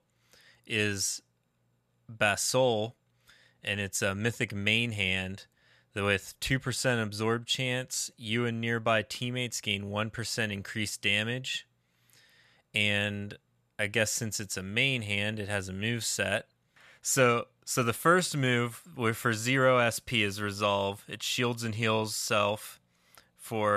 is Basol and it's a mythic main hand with 2% absorb chance you and nearby teammates gain 1% increased damage and i guess since it's a main hand it has a move set so so the first move for zero sp is resolve it shields and heals self